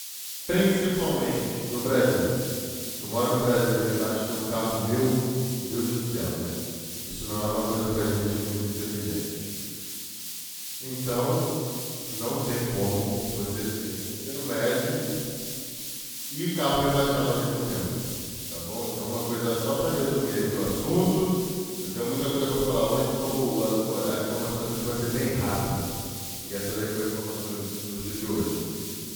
principalmente no Brasil. Se tu mora no Brasil e rebaixa teu carro, meu Deus do céu, né? Isso não é uma coisa pra gente muito inteligente. Então, não tem como você ter ensino médio e carro rebaixado ao mesmo tempo. Tá bom? Então uma coisa só para resumir aqui o assunto. Eu tenho muita coisa para falar hoje, então a, a, a informação inútil vai ser bem rápida. E essa daí foi a informação inútil de hoje.